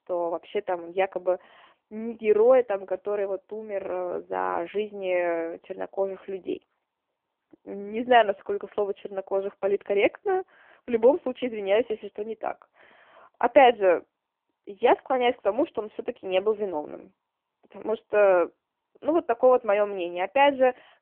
вообще там он якобы не герой, там, который вот умер за жизни чернокожих людей. Не знаю, насколько слово чернокожих политкорректно. В любом случае извиняюсь, если что не так. Опять же, я склоняюсь к тому, что он все-таки не был виновным, потому что ну, вот такое вот мое мнение. Опять же,